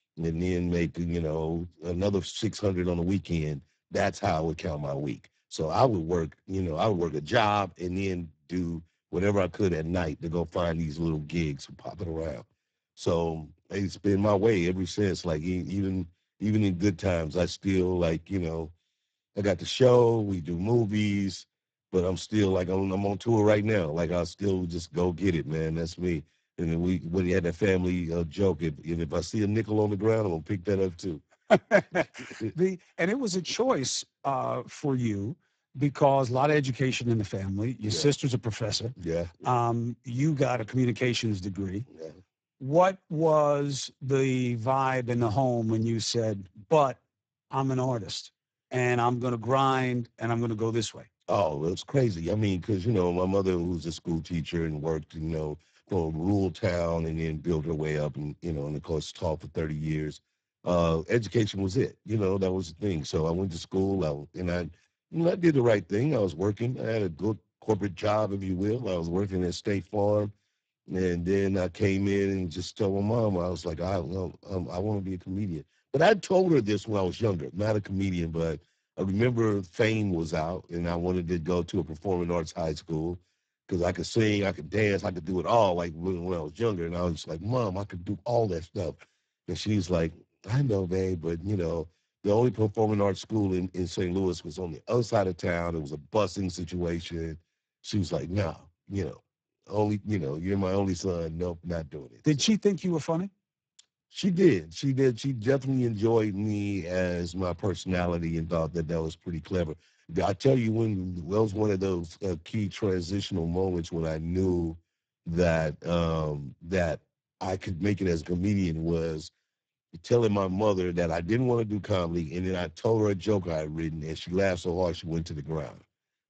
and then make, you know, another six hundred on the weekend, that's how I would count my week. So I would work, you know, I would work a job and then do whatever I could at night to go find these little gigs, and pop it around. So it's been my way ever since. Like even even in good times, I still like you know, I got the show, we do movies, but I'm still like I'm, I'm on tour right now. Like I will still just go get it, man. That's me. And then we when you had that family uh, joke, if and if I see a nickel on the ground, I'm gonna pick that up too. the and it was a choice uh, for you because a lot of education in the family. Your yeah. sister's a professor. Yeah, um, you got a communications degree. Yeah. What was the vibe in the home when you said, "But I'm an artist and I'm going to grind and I'm going to go this way"? Oh, it was crazy. I mean, because you know, my mother, who's a school teacher, and worked, you know, from a rural town and then built her way up, and you know, and of course, taught for thirty years. Uh, education was it, you know that was the thing. So I went to school, I, and, I, and I, did the right thing. I was working. I had a good corporate job, if you will. I was working at a State Farm, and then I came in and just told my mom I was like I, don't know, I, don't, I want to be a comedian. But I told her this when I was younger. Not a comedian, but I remember Fame was out, and I wanted to go to a performing arts high school because I could sing, I could dance, I could do it all. Like when I was younger, and I was just like, Mom, I could do all that stuff, and she was like i know babe but you know the only performing arts school in, in st louis was on the other side of town it was a bussing situation she was like no, you know only you know you're my only son nope not doing it did so, she think you were funny she did she did she definitely enjoyed me as my personality and thought that that was pretty clever i tell you when that was one of those uh, key transitional moments when i knew that um that i could make it as a comedian was Telling my mother that I didn't want to do comedy, and then I told her a joke I had written, and she laughed so hard she went to the ground.